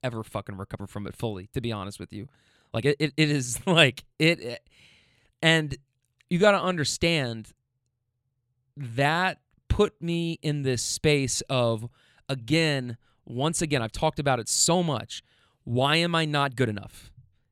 ever fucking recover from it fully to be honest with you like it it, it is like it, it and you got to understand that put me in this space of again once again i've talked about it so much why am i not good enough